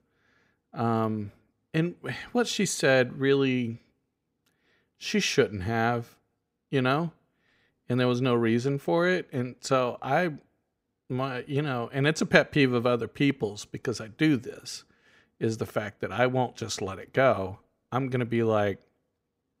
um and what she said really she shouldn't have you know and there was no reason for it and so i my you know and it's a pet peeve of other people's because i do this is the fact that I won't just let it go. I'm going to be like,